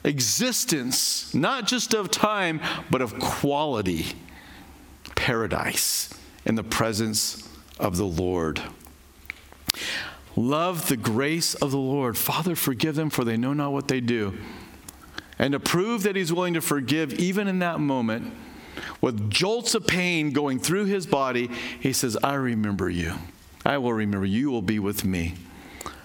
existence, not just of time, but of quality, paradise in the presence of the Lord love the grace of the lord father forgive them for they know not what they do and to prove that he's willing to forgive even in that moment with jolts of pain going through his body he says i remember you i will remember you will be with me